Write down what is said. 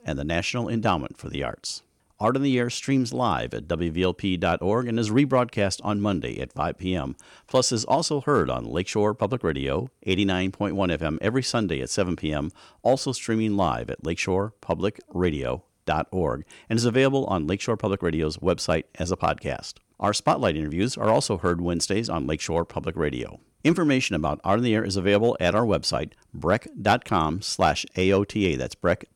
and the national endowment for the arts Art in the Air streams live at wvlp.org and is rebroadcast on Monday at 5 p.m. Plus, is also heard on Lakeshore Public Radio, 89.1 FM, every Sunday at 7 p.m. Also streaming live at lakeshorepublicradio.org and is available on Lakeshore Public Radio's website as a podcast. Our spotlight interviews are also heard Wednesdays on Lakeshore Public Radio information about art on the air is available at our website breck.com slash a-o-t-a that's breck